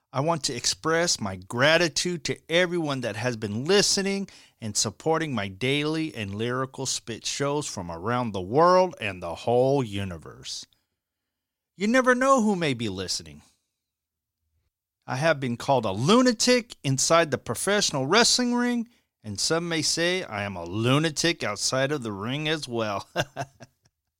I want to express my gratitude to everyone that has been listening and supporting my daily and Lyrical Spit shows from around the world and the whole universe. You never know who may be listening. I have been called a lunatic inside the professional wrestling ring and some may say I am a lunatic outside of the ring as well.